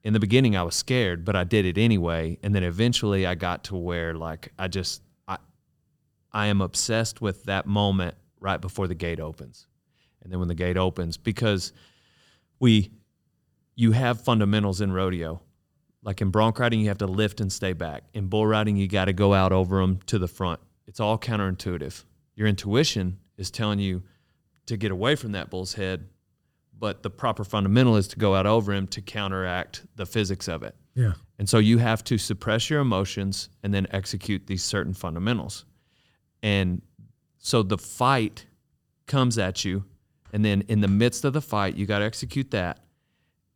in the beginning I was scared, but I did it anyway. And then eventually I got to where, like, I just, I, I am obsessed with that moment right before the gate opens. And then when the gate opens, because we, you have fundamentals in rodeo. Like in bronc riding, you have to lift and stay back. In bull riding, you got to go out over them to the front. It's all counterintuitive. Your intuition is telling you to get away from that bull's head, but the proper fundamental is to go out over him to counteract the physics of it. Yeah. And so you have to suppress your emotions and then execute these certain fundamentals. And so the fight comes at you, and then in the midst of the fight, you got to execute that.